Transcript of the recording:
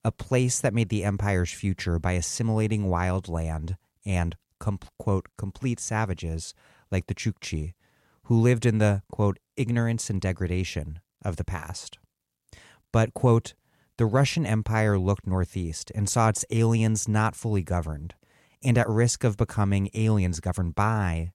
a place that made the empire's future by assimilating wild land and quote complete savages like the Chukchi, who lived in the quote, ignorance and degradation of the past. But quote, the Russian Empire looked northeast and saw its aliens not fully governed and at risk of becoming aliens governed by